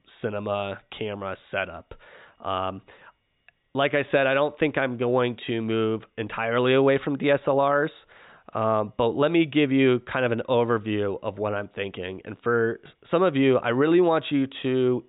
cinema camera setup. Um, like I said, I don't think I'm going to move entirely away from DSLRs. Um, but let me give you kind of an overview of what I'm thinking. And for some of you, I really want you to